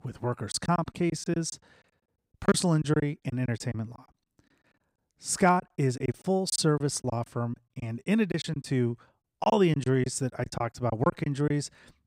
with workers' comp cases, personal injury, and entertainment law. Scott is a full service law firm, and in addition to all the injuries that I talked about work injuries,